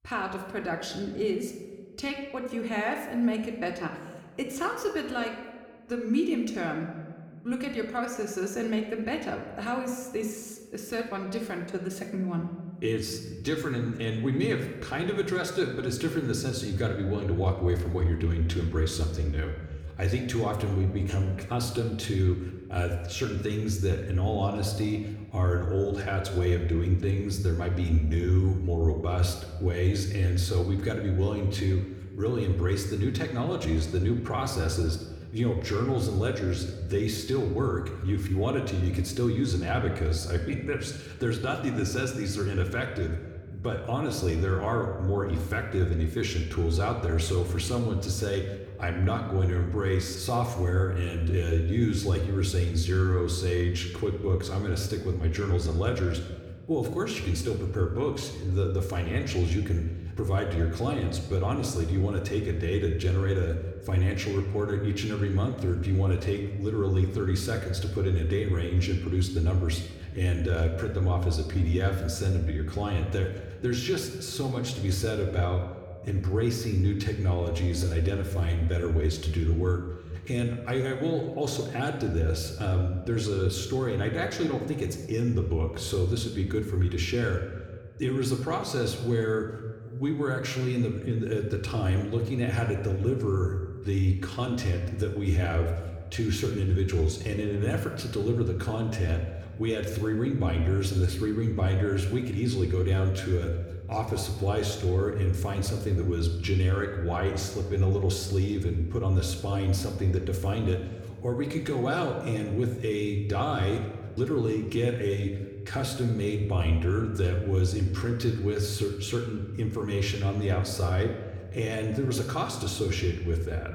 part of production is take what you have and make it better. It sounds a bit like the medium term look at your processes and make them better. How is this third one different to the second one? It's different and and we may have kind of addressed it, but it's different in the sense that you've got to be willing to walk away from what you're doing to embrace something new. I think too often we become accustomed to uh, certain things that, in all honesty, are an old hat's way of doing things. There might be new, more robust ways, and so we've got to be willing to really embrace the new technologies, the new processes. You know, journals and ledgers—they still work. If you wanted to, you could still use an abacus. I mean, there's there's nothing that says these are ineffective. But honestly, there are more effective and efficient tools out there. So for someone to say. I'm not going to embrace software and uh, use like you were saying zero Sage, QuickBooks. I'm going to stick with my journals and ledgers. Well of course you can still prepare books the the financials you can provide to your clients, but honestly do you want to take a day to generate a financial report each and every month or do you want to take literally 30 seconds to put in a date range and produce the numbers and uh, print them off as a PDF and send them to your client there there's just so much to be said about. Embracing new technologies and identifying better ways to do the work, and I, I will also add to this. Um, there's a story, and I actually don't think it's in the book, so this would be good for me to share. There was a process where we were actually in the in at the time looking at how to deliver the content that we have to certain individuals, and in an effort to deliver the content, we had three ring binders, and the three ring binders we could easily go down to a. Office supply store and find something that was generic, white, slip in a little sleeve and put on the spine something that defined it. Or we could go out and with a dye, literally get a Custom made binder that was imprinted with cer- certain information on the outside. And there was a cost associated with that,